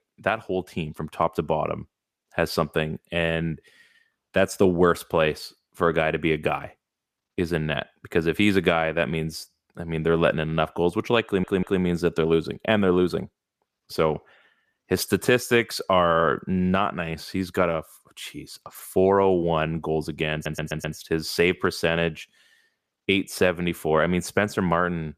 that whole team from top to bottom has something, and that's the worst place for a guy to be a guy is in net because if he's a guy that means i mean they're letting in enough goals which likely means that they're losing and they're losing so his statistics are not nice he's got a oh, geez a 401 goals against his save percentage 874 i mean spencer martin